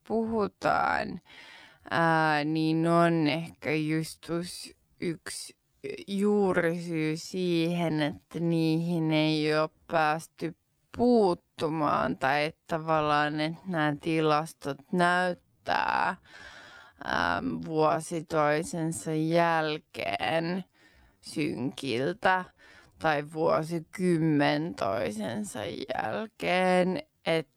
puhutaan, ää, niin on ehkä just yksi juurisyy siihen, että niihin ei ole päästy puuttumaan tai että tavallaan, että nämä tilastot näyttää ää, vuosi toisensa jälkeen synkiltä tai vuosi toisensa jälkeen,